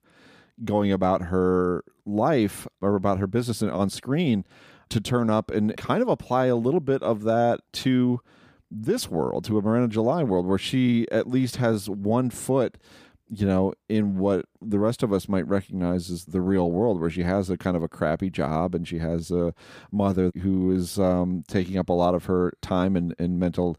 Going about her life or about her business on screen, to turn up and kind of apply a little bit of that to this world, to a Miranda July world, where she at least has one foot, you know, in what the rest of us might recognize as the real world, where she has a kind of a crappy job, and she has a mother who is um, taking up a lot of her time and, and mental